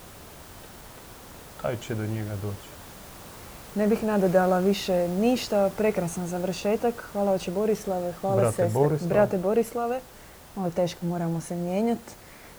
će do njega doći. Ne bih nadodala više ništa. Prekrasan završetak. Hvala oči Borislave. Hvala sestri. Brate Borislave. Ovo je teško, moramo se mijenjati.